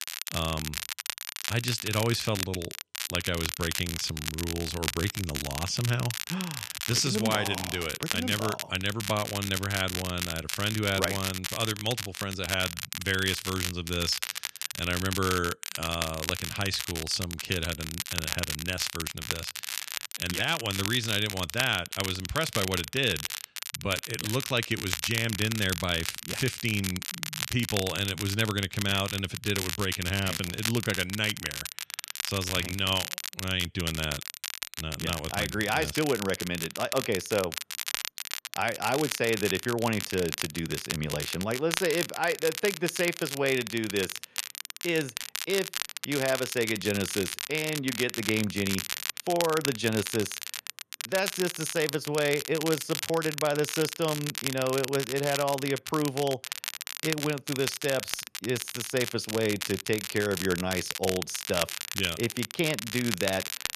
um I just it always felt a little like I was breaking some rules or breaking the law somehow. This is why law. I didn't do it. Breaking I never law. I never bought one, never had one. I had a friend who had right. one, other multiple friends that had various versions of this. And I remember uh, like in high school, some kid had an and it had a Ness version of this. And yes. that one, the reason I didn't want that, I was impressed by what it did, but it yeah. looked like it was jammed in there by f- yeah. fifteen people and it was never gonna come out. And if it did, it would break in half Thank and you. it looked like a nightmare. So I was like no, I ain't doing that. Not yeah, not with I agree. Guests. I still wouldn't recommend it. Like okay, so I I would say that if you're wanting to to do this emulation, like let's say if I, I think the safest way to do this is if you have a Sega Genesis and you get the game genie for the Genesis, that's just the safest way. It was supported by the system, you know, it was it had all the approval it went through the steps. It's the safest way to take care of your nice old stuff. Yeah. If you can't do that,